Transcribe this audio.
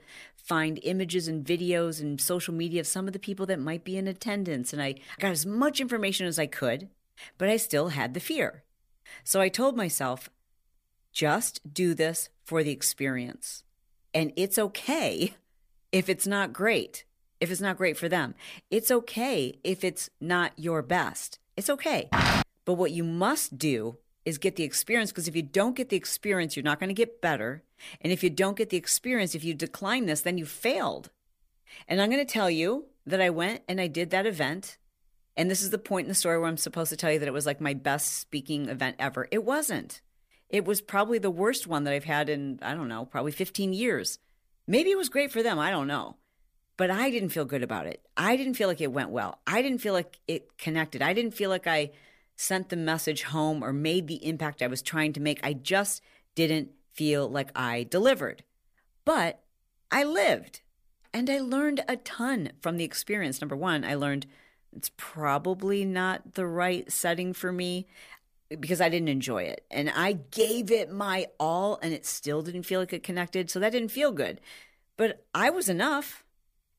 find images and videos and social media of some of the people that might be in attendance. And I got as much information as I could, but I still had the fear. So, I told myself, just do this for the experience. And it's okay if it's not great. If it's not great for them, it's okay if it's not your best. It's okay. But what you must do is get the experience because if you don't get the experience, you're not going to get better. And if you don't get the experience, if you decline this, then you failed. And I'm going to tell you that I went and I did that event. And this is the point in the story where I'm supposed to tell you that it was like my best speaking event ever. It wasn't. It was probably the worst one that I've had in, I don't know, probably 15 years. Maybe it was great for them. I don't know. But I didn't feel good about it. I didn't feel like it went well. I didn't feel like it connected. I didn't feel like I sent the message home or made the impact I was trying to make. I just didn't feel like I delivered. But I lived and I learned a ton from the experience. Number one, I learned it's probably not the right setting for me because I didn't enjoy it and I gave it my all and it still didn't feel like it connected. So that didn't feel good. But I was enough.